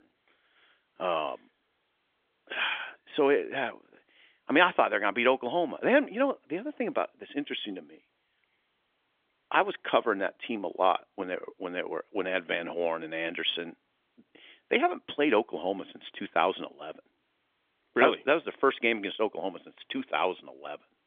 Um, so it. Uh, I mean, I thought they're gonna beat Oklahoma. Then you know the other thing about that's interesting to me. I was covering that team a lot when they when they were when Ed Van Horn and Anderson. They haven't played Oklahoma since 2011. Really, I, that was the first game against Oklahoma since